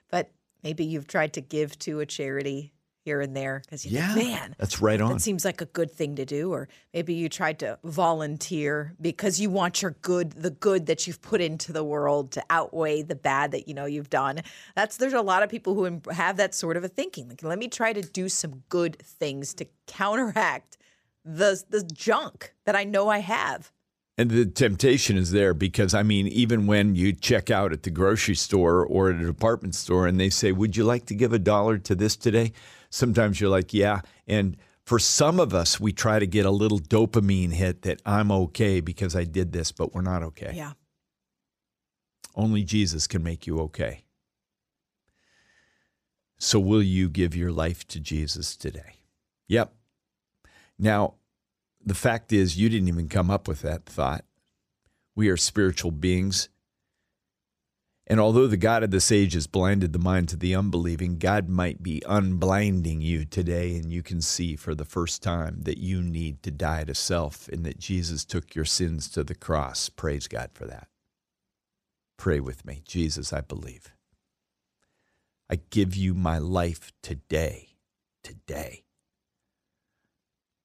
but maybe you've tried to give to a charity. Here and there, because yeah, think, man, that's right on. it seems like a good thing to do, or maybe you tried to volunteer because you want your good, the good that you've put into the world, to outweigh the bad that you know you've done. That's there's a lot of people who have that sort of a thinking. Like, let me try to do some good things to counteract the the junk that I know I have. And the temptation is there because I mean, even when you check out at the grocery store or at a department store, and they say, "Would you like to give a dollar to this today?" Sometimes you're like, yeah. And for some of us, we try to get a little dopamine hit that I'm okay because I did this, but we're not okay. Yeah. Only Jesus can make you okay. So will you give your life to Jesus today? Yep. Now, the fact is, you didn't even come up with that thought. We are spiritual beings. And although the God of this age has blinded the minds of the unbelieving, God might be unblinding you today, and you can see for the first time that you need to die to self, and that Jesus took your sins to the cross. Praise God for that. Pray with me, Jesus. I believe. I give you my life today. Today.